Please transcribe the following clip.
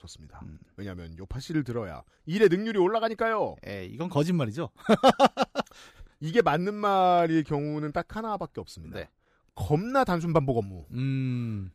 음. 왜냐면 하 요파 씨를 들어야 일의 능률이 올라가니까요. 예, 이건 거짓말이죠. 이게 맞는 말일 경우는 딱 하나밖에 없습니다. 네. 겁나 단순 반복 업무. 음.